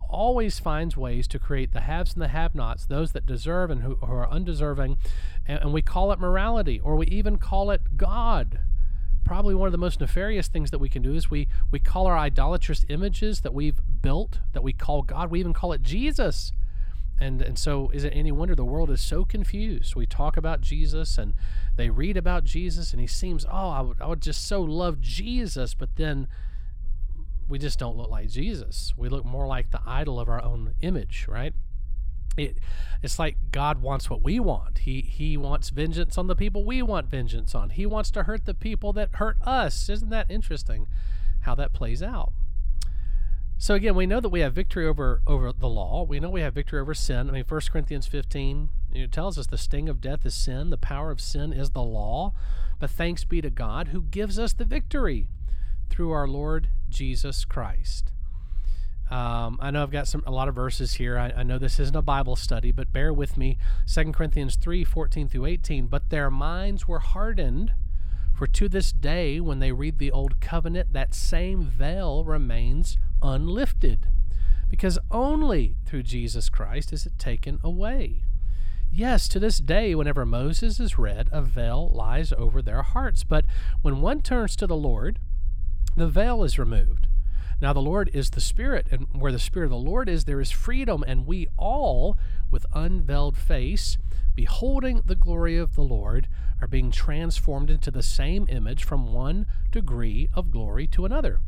always finds ways to create the haves and the have nots, those that deserve and who, who are undeserving, and, and we call it morality, or we even call it God. Probably one of the most nefarious things that we can do is we, we call our idolatrous images that we've built, that we call God, we even call it Jesus. And, and so, is it any wonder the world is so confused? We talk about Jesus and they read about Jesus, and he seems, oh, I would, I would just so love Jesus. But then we just don't look like Jesus. We look more like the idol of our own image, right? It, it's like God wants what we want. He, he wants vengeance on the people we want vengeance on, He wants to hurt the people that hurt us. Isn't that interesting how that plays out? so again we know that we have victory over, over the law we know we have victory over sin i mean 1 corinthians 15 it tells us the sting of death is sin the power of sin is the law but thanks be to god who gives us the victory through our lord jesus christ. Um, i know i've got some a lot of verses here I, I know this isn't a bible study but bear with me 2 corinthians 3 14 through 18 but their minds were hardened for to this day when they read the old covenant that same veil remains. Unlifted, because only through Jesus Christ is it taken away. Yes, to this day, whenever Moses is read, a veil lies over their hearts. But when one turns to the Lord, the veil is removed. Now, the Lord is the Spirit, and where the Spirit of the Lord is, there is freedom. And we all, with unveiled face, beholding the glory of the Lord, are being transformed into the same image from one degree of glory to another.